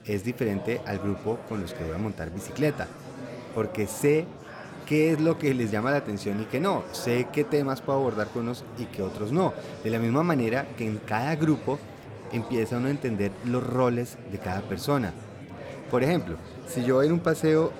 es diferente al grupo con los que voy a montar bicicleta. Porque sé qué es lo que les llama la atención y qué no. Sé qué temas puedo abordar con unos y que otros no. De la misma manera que en cada grupo empieza uno a entender los roles de cada persona. Por ejemplo, si yo voy en un paseo